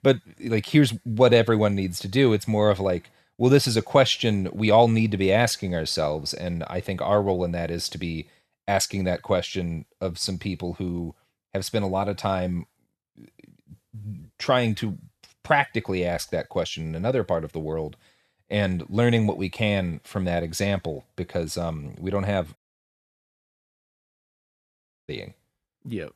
but like here's what everyone needs to do. It's more of like, well, this is a question we all need to be asking ourselves, And I think our role in that is to be asking that question of some people who have spent a lot of time trying to practically ask that question in another part of the world and learning what we can from that example because um, we don't have studying yep